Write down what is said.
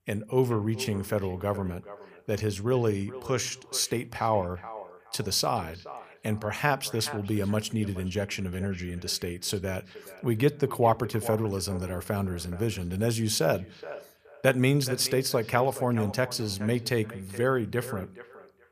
An overreaching federal government that has really pushed state power to the side. And perhaps this will be a much needed injection of energy into states so that we get the cooperative federalism that our founders envisioned. And as you said, that means that states like California and Texas may take very different